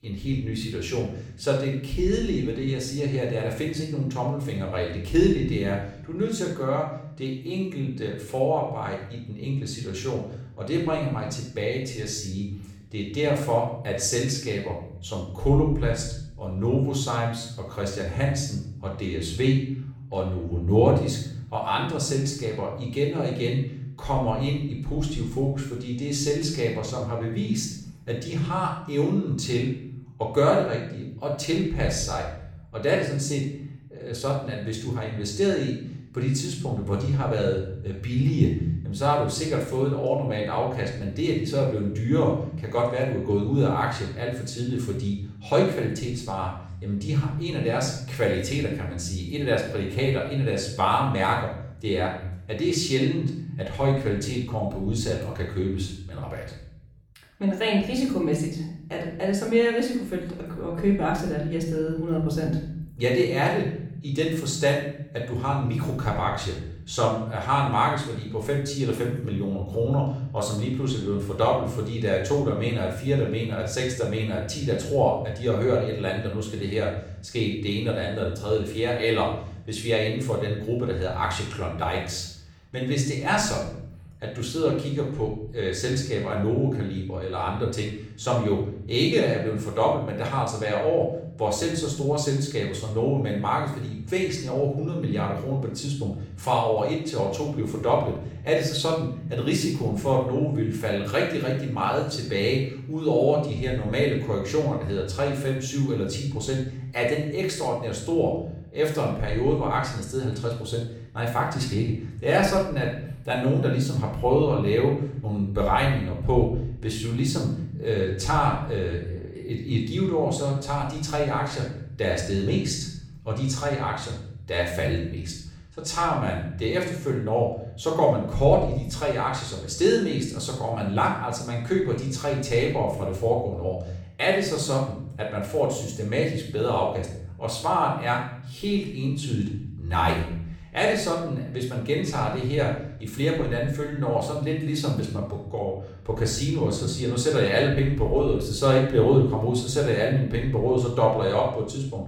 en helt ny situation. Så det kedelige, hvad det jeg siger her, det er, at der findes ikke nogen tommelfingerregel. Det kedelige, det er, at du er nødt til at gøre det enkelte forarbejde i den enkelte situation. Og det bringer mig tilbage til at sige, at det er derfor, at selskaber som Koloplast og novo Novozymes og Christian Hansen og DSV og Novo Nordisk og andre selskaber igen og igen kommer ind i positiv fokus, fordi det er selskaber, som har bevist, at de har evnen til at gøre det rigtige og tilpasse sig. Og der er det sådan set sådan, at hvis du har investeret i på de tidspunkter, hvor de har været billige, jamen så har du sikkert fået et overnormalt afkast. Men det, at de så er blevet dyrere, kan godt være, at du er gået ud af aktien alt for tidligt, fordi højkvalitetsvarer jamen de har en af deres kvaliteter, kan man sige. Et af deres prædikater, en af deres varemærker, det er, at det er sjældent, at højkvalitet kommer på udsalg og kan købes med en rabat. Men rent risikomæssigt, er det, er det så mere risikofelt at, k- at, købe en aktie, der er lige er 100 procent? Ja, det er det i den forstand, at du har en mikrokap som har en markedsværdi på 5, 10 eller 15 millioner kroner, og som lige pludselig bliver en fordoblet, fordi der er to, der mener, at fire, der mener, at seks, der mener, at ti, der tror, at de har hørt et eller andet, og nu skal det her ske det ene, det andet, det tredje, det fjerde, eller hvis vi er inden for den gruppe, der hedder aktieklondikes. Men hvis det er sådan, at du sidder og kigger på øh, selskaber af Novo-kaliber eller andre ting, som jo ikke er blevet fordoblet, men der har altså været år, hvor selv så store selskaber som Novo med en marked, fordi væsentligt over 100 milliarder kroner på det tidspunkt, fra år 1 til år 2 blev fordoblet, er det så sådan, at risikoen for, at Novo vil falde rigtig, rigtig meget tilbage, ud over de her normale korrektioner, der hedder 3, 5, 7 eller 10 procent, er den ekstraordinært stor, efter en periode hvor aktien er stedet 50 procent, nej faktisk ikke. Det er sådan at der er nogen der ligesom har prøvet at lave nogle beregninger på, hvis du ligesom øh, tager i øh, et, et givet år, så tager de tre aktier der er stedet mest, og de tre aktier der er faldet mest, så tager man det efterfølgende år, så går man kort i de tre aktier som er stedet mest, og så går man lang, altså man køber de tre tabere fra det foregående år, er det så sådan at man får et systematisk bedre afkast? Og svaret er helt entydigt nej. Er det sådan, hvis man gentager det her i flere på en anden følgende år, sådan lidt ligesom hvis man går på casino og så siger, nu sætter jeg alle penge på rød, og hvis det så ikke bliver rød, og kommer ud, så sætter jeg alle mine penge på rød, og så dobler jeg op på et tidspunkt,